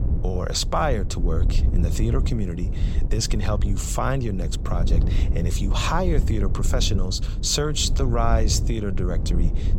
or aspire to work in the theater community, this can help you find your next project. And if you hire theater professionals, search the Rise Theater directory